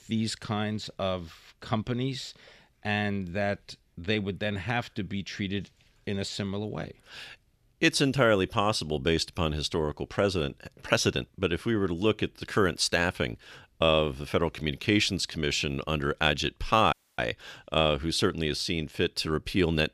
these kinds of companies and that they would then have to be treated in a similar way? It's entirely possible based upon historical precedent, precedent. but if we were to look at the current staffing. Of the Federal Communications Commission under Ajit Pai, uh, who certainly has seen fit to repeal net